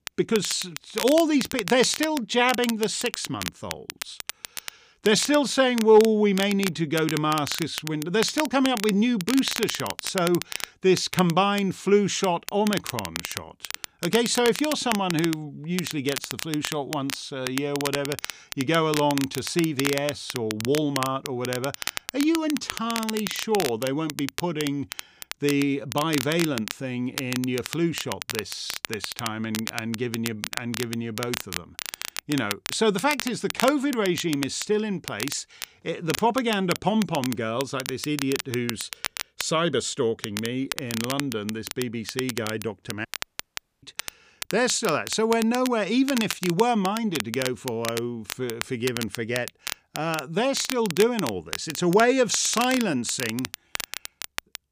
because all these people. They're still jabbing the six month olds. They're still saying, well, we may need to go to Mars this winter. They're still coming up with new booster shots. So this combined flu shot Omicron shot. Okay, so if you're someone who usually gets the flu shot once a year whatever, you go along to CVS or Walmart or whatever, are you entirely sure they won't be putting the bivalent thing in your flu shot this this time and, and giving you and giving you both of them? You know, so the fact is, the COVID regime is still in place. It, the propaganda pom pom girls, like this idiot who's cyber stalking me in London, this BBC guy, Dr. Matthew Sweet, they're still there. So we're nowhere, even if you were minded to go for, oh, for, forgive and forget, uh, they're still doing all this. It's a way of silencing